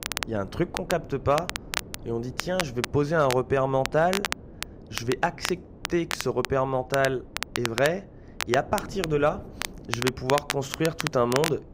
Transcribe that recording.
il y a un truc qu'on ne capte pas, et on dit, tiens, je vais poser un repère mental, je vais accepter que ce repère mental est vrai, et à partir de là, je vais pouvoir construire tout un monde